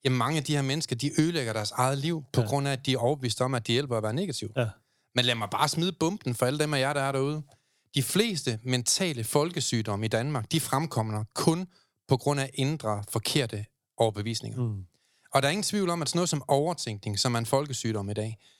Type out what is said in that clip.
Jamen, mange af de her mennesker, de ødelægger deres eget liv på ja. grund af, at de er overbeviste om, at de hjælper at være negative. Ja. Men lad mig bare smide bumpen for alle dem af jer, der er derude. De fleste mentale folkesygdomme i Danmark, de fremkommer kun på grund af indre, forkerte overbevisninger. Mm. Og der er ingen tvivl om, at sådan noget som overtænkning, som er en folkesygdom i dag,